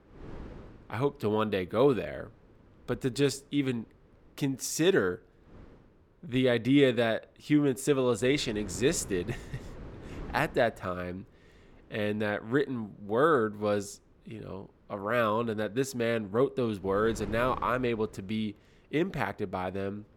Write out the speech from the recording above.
I hope to one day go there. But to just even consider the idea that human civilization existed at that time and that written word was, you know, Around and that this man wrote those words, and now I'm able to be impacted by them.